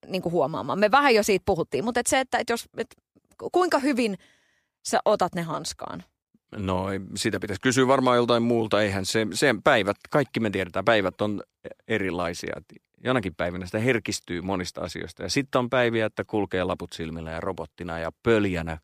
niin kuin huomaamaan? Me vähän jo siitä puhuttiin, mutta et se, että et jos, et kuinka hyvin sä otat ne hanskaan? No sitä pitäisi kysyä varmaan joltain muulta. Eihän se, se, päivät, kaikki me tiedetään, päivät on erilaisia. Et jonakin päivänä sitä herkistyy monista asioista. Ja sitten on päiviä, että kulkee laput silmillä ja robottina ja pöljänä